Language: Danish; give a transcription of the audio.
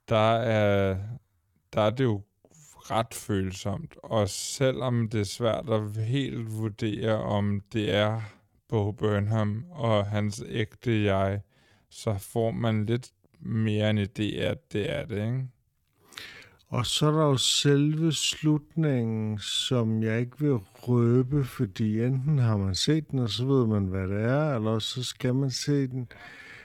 der, er, der er det jo ret følsomt, og selvom det er svært at helt vurdere, om det er på Burnham og hans ægte jeg, så får man lidt mere en idé, at det er det, ikke? Og så er der jo selve slutningen, som jeg ikke vil røbe, fordi enten har man set den, og så ved man, hvad det er, eller så skal man se den.